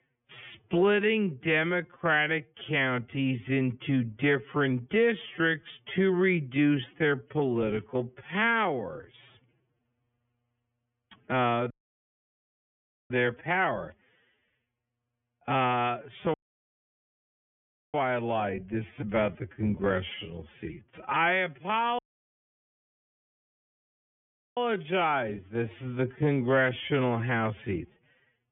splitting Democratic counties into different districts to reduce their political powers. Uh, their power. Uh, so I lied. This is about the congressional seats. I apologize. This is the congressional House seats.